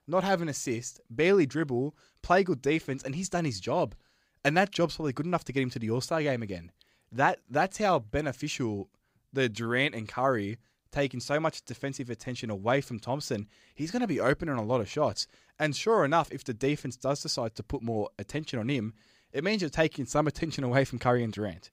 not have an assist, barely dribble, play good defense, and he's done his job. And that job's probably good enough to get him to the all-star game again. That, that's how beneficial the Durant and Curry taking so much defensive attention away from Thompson. He's gonna be open on a lot of shots. And sure enough, if the defense does decide to put more attention on him, it means you're taking some attention away from Curry and Durant.